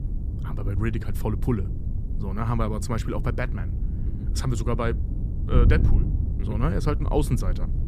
Haben wir bei Riddick halt volle Pulle. So, ne? Haben wir aber zum Beispiel auch bei Batman. Mhm. Das haben wir sogar bei äh, Deadpool. So, mhm. ne? Er ist halt ein Außenseiter.